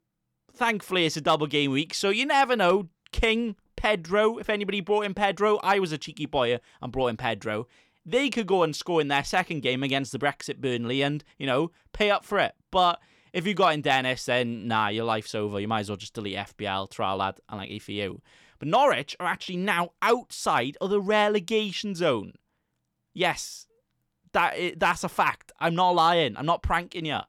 thankfully it's a double game week so you never know King Pedro if anybody brought in Pedro I was a cheeky boyer and brought in Pedro they could go and score in their second game against the Brexit Burnley and you know pay up for it but if you got in Dennis then nah your life's over you might as well just delete FBL trial ad and like you. but Norwich are actually now outside of the relegation zone yes that that's a fact I'm not lying I'm not pranking you